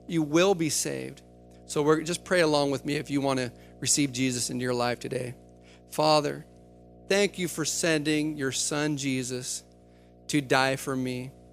you will be saved so we're just pray along with me if you want to receive jesus into your life today Father, thank you for sending your son Jesus to die for me